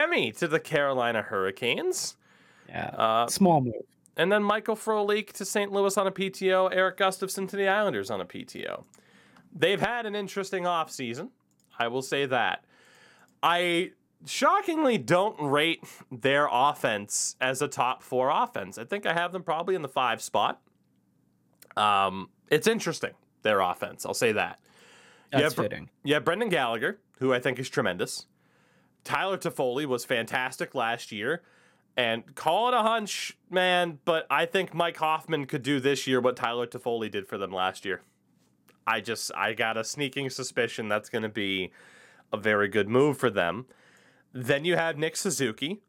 to the Carolina Hurricanes. Yeah. Uh, Small move. And then Michael Frolek to St. Louis on a PTO. Eric Gustafson to the Islanders on a PTO. They've had an interesting offseason. I will say that. I shockingly don't rate their offense as a top four offense. I think I have them probably in the five spot. Um, it's interesting their offense. I'll say that. That's you have Br- fitting. Yeah, Brendan Gallagher, who I think is tremendous. Tyler Toffoli was fantastic last year, and call it a hunch, man, but I think Mike Hoffman could do this year what Tyler Toffoli did for them last year. I just I got a sneaking suspicion that's going to be. Very good move for them. Then you have Nick Suzuki,